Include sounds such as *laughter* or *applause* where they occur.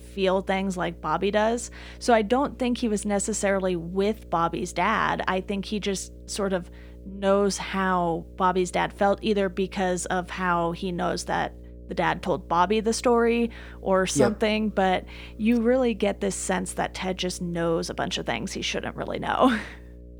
feel things like Bobby does. So I don't think he was necessarily with Bobby's dad. I think he just sort of knows how Bobby's dad felt, either because of how he knows that the dad told Bobby the story or something. Yeah. But you really get this sense that Ted just knows a bunch of things he shouldn't really know. *laughs*